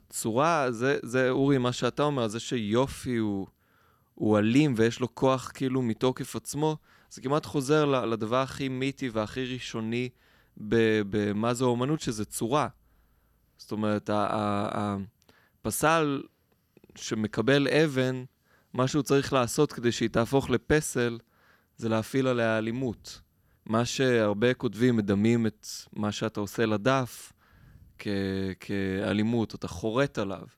זה, זה אורי, מה שאתה אומר, זה שיופי הוא, הוא אלים ויש לו כוח כאילו מתוקף עצמו, זה כמעט חוזר לדבר הכי מיטי והכי ראשוני. במה זו אומנות? שזה צורה. זאת אומרת, הפסל שמקבל אבן, מה שהוא צריך לעשות כדי שהיא תהפוך לפסל, זה להפעיל עליה אלימות. מה שהרבה כותבים מדמים את מה שאתה עושה לדף כ- כאלימות, אתה חורט עליו,